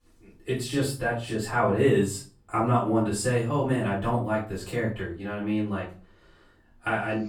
it's just that's just how it is. I'm not one to say, oh man, I don't like this character. You know what I mean? Like, I,